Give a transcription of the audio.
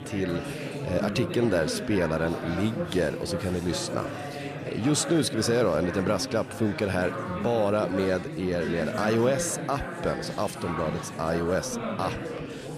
till eh, artikeln där spelaren ligger och så kan ni lyssna. Eh, just nu, ska vi säga då, en liten brasklapp. Funkar det här bara med er med ios app Alltså Aftonbladets iOS-app.